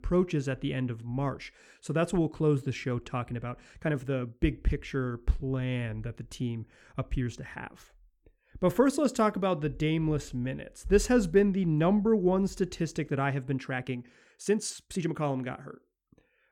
at the end of March. So that's what we'll close the show talking about, kind of the big picture plan that the team appears to have. But first, let's talk about the dameless minutes. This has been the number one statistic that I have been tracking since CJ McCollum got hurt.